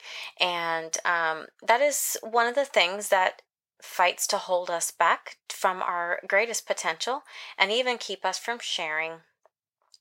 And um, that is one of the things that fights to hold us back from our greatest potential and even keep us from sharing